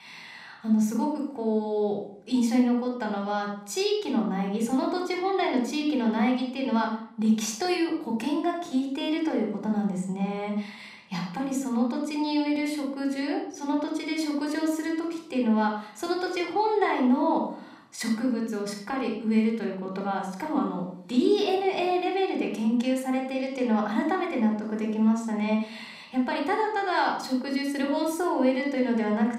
。あのすごくこう印象に残ったのは地域の苗木その土地本来の地域の苗木っていうのは歴史という保険が効いているということなんですねやっぱりその土地に植える植樹その土地で食樹をする時っていうのはその土地本来の植物をしっかり植えるということがしかもあの DNA レベルで研究されているというのは改めて納得できましたねやっぱりただただ植樹する本数を植えるというのではなく